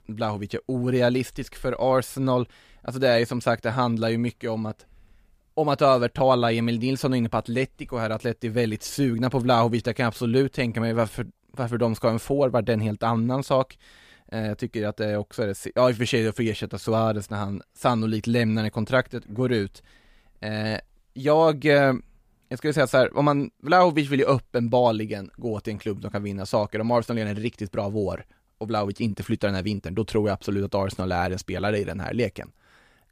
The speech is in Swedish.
Vlahovic är orealistisk för Arsenal. Alltså det är ju som sagt, det handlar ju mycket om att om att övertala Emil Nilsson och inne på Atlético här. Atletic är väldigt sugna på Vlahovic, jag kan absolut tänka mig varför varför de ska en forward, det en helt annan sak. Eh, jag tycker att det också är också, ja i för sig, att få ersätta Suarez när han sannolikt lämnar när kontraktet går ut. Eh, jag jag skulle säga så här, om man, Blau-Vic vill ju uppenbarligen gå till en klubb som kan vinna saker, om Arsenal gör en riktigt bra vår och Vlahovic inte flyttar den här vintern, då tror jag absolut att Arsenal är en spelare i den här leken.